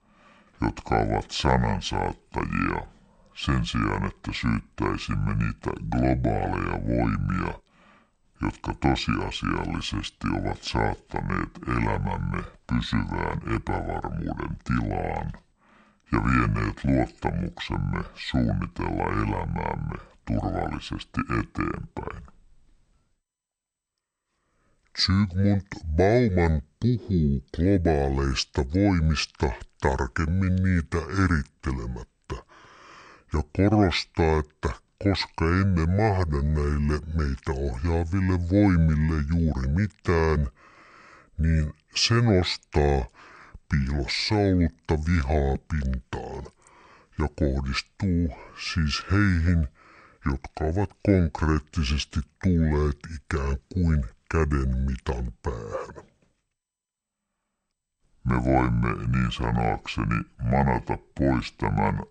jotka ovat sanansaattajia, sen sijaan että syyttäisimme niitä globaaleja voimia, jotka tosiasiallisesti ovat saattaneet elämämme pysyvään epävarmuuden tilaan ja vieneet luottamuksemme suunnitella elämäämme turvallisesti eteenpäin. Zygmunt Bauman puhuu globaaleista voimista tarkemmin niitä erittelemättä ja korostaa, että koska emme mahda näille meitä ohjaaville voimille juuri mitään, niin se nostaa piilossa olutta vihaa pintaan ja kohdistuu siis heihin, jotka ovat konkreettisesti tulleet ikään kuin käden mitan päähän. Me voimme niin sanoakseni manata pois tämän